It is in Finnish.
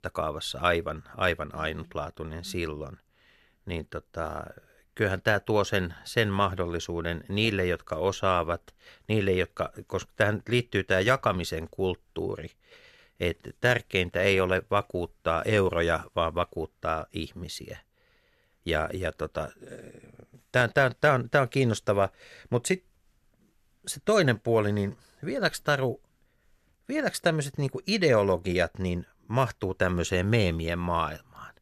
aivan, aivan ainutlaatuinen mm. silloin, niin tota, Kyllähän tämä tuo sen, sen, mahdollisuuden niille, jotka osaavat, niille, jotka, koska tähän liittyy tämä jakamisen kulttuuri, et tärkeintä ei ole vakuuttaa euroja, vaan vakuuttaa ihmisiä. Ja, ja tota, tämä on, kiinnostava, mutta sitten se toinen puoli, niin vieläks Taru, tämmöiset niinku ideologiat niin mahtuu tämmöiseen meemien maailmaan?